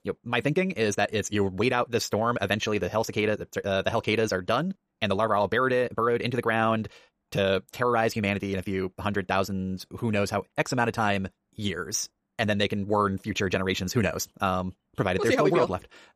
you know, my thinking is that it's you wait out the storm. Eventually, the hell cicada, the, uh, the hellcadas are done, and the larvae are all burrowed, it, burrowed into the ground to terrorize humanity in a few hundred thousand who knows how x amount of time, years. And then they can warn future generations, who knows, um, provided we'll there's no world feel. left.